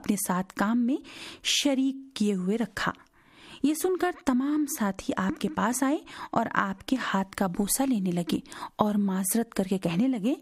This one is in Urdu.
ساتھ کام میں شریک کیے ہوئے رکھا یہ سن کر تمام ساتھی آپ کے پاس آئے اور آپ کے ہاتھ کا بوسا لینے لگے اور معذرت کر کے کہنے لگے